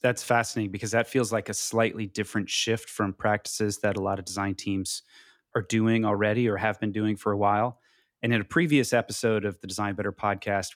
that's fascinating because that feels like a slightly different shift from practices that a lot of design teams are doing already or have been doing for a while. And in a previous episode of the Design Better podcast,